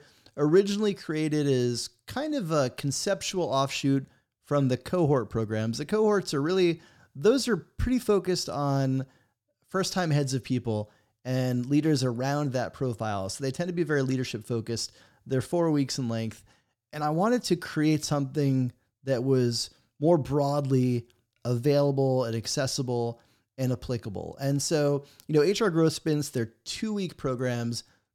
originally created as kind of a conceptual offshoot from the cohort programs. The cohorts are really, those are pretty focused on first time heads of people and leaders around that profile. So they tend to be very leadership focused. They're four weeks in length. And I wanted to create something that was. More broadly available and accessible and applicable. And so, you know, HR Growth Spins, they're two week programs.